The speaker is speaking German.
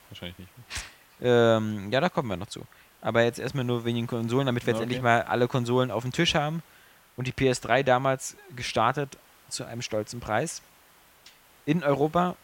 Wahrscheinlich nicht. ähm, ja, da kommen wir noch zu. Aber jetzt erstmal nur wenigen Konsolen, damit wir okay. jetzt endlich mal alle Konsolen auf dem Tisch haben und die PS3 damals gestartet zu einem stolzen Preis. In Europa?